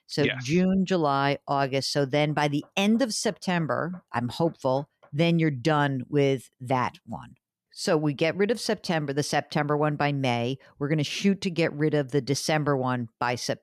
So yeah. June, July, August. So then by the end of September, I'm hopeful then you're done with that one. So we get rid of September, the September one by May. We're going to shoot to get rid of the December one by